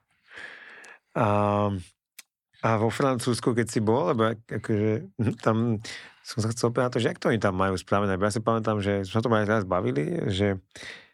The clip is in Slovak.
A, a vo Francúzsku, keď si bol, lebo ak, akože tam som sa chcel opäť na to, že ak to oni tam majú spravené, ja si pamätám, že sme sa to aj raz bavili, že